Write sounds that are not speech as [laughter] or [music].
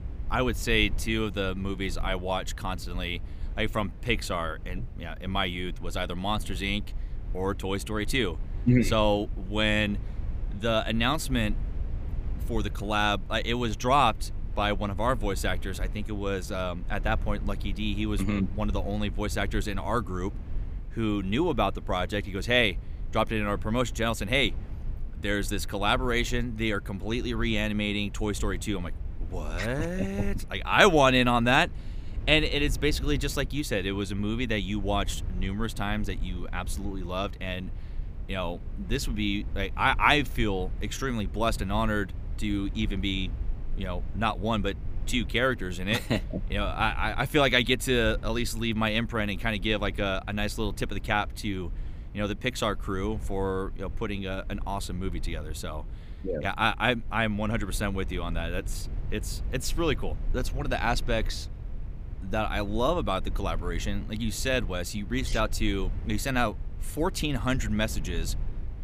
I would say two of the movies I watch constantly. I like from Pixar and yeah, in my youth was either Monsters Inc. or Toy Story two. Mm-hmm. So when the announcement. For the collab, it was dropped by one of our voice actors. I think it was um, at that point, Lucky D. He was mm-hmm. one of the only voice actors in our group who knew about the project. He goes, "Hey, dropped it in our promotion channel." said, hey, there's this collaboration. They are completely reanimating Toy Story Two. I'm like, what? [laughs] like, I want in on that. And it's basically just like you said. It was a movie that you watched numerous times that you absolutely loved. And you know, this would be like, I, I feel extremely blessed and honored. To even be, you know, not one, but two characters in it. You know, I, I feel like I get to at least leave my imprint and kind of give like a, a nice little tip of the cap to, you know, the Pixar crew for, you know, putting a, an awesome movie together. So, yeah, yeah I I'm, I'm 100% with you on that. That's, it's, it's really cool. That's one of the aspects that I love about the collaboration. Like you said, Wes, you reached out to, you sent out 1,400 messages